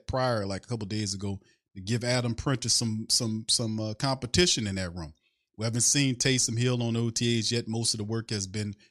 prior, like a couple of days ago. To give Adam Prentice some some some uh, competition in that room. We haven't seen Taysom Hill on OTAs yet. Most of the work has been